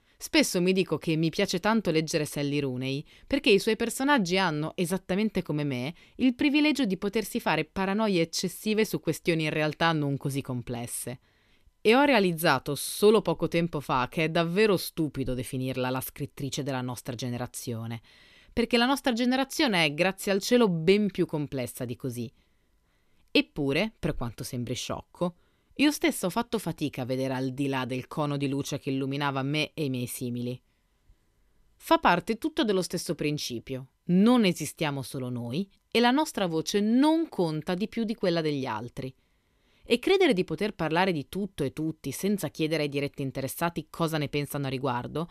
Spesso mi dico che mi piace tanto leggere Sally Rooney perché i suoi personaggi hanno, esattamente come me, il privilegio di potersi fare paranoie eccessive su questioni in realtà non così complesse. E ho realizzato solo poco tempo fa che è davvero stupido definirla la scrittrice della nostra generazione, perché la nostra generazione è, grazie al cielo, ben più complessa di così. Eppure, per quanto sembri sciocco, io stesso ho fatto fatica a vedere al di là del cono di luce che illuminava me e i miei simili. Fa parte tutto dello stesso principio. Non esistiamo solo noi, e la nostra voce non conta di più di quella degli altri. E credere di poter parlare di tutto e tutti, senza chiedere ai diretti interessati cosa ne pensano a riguardo,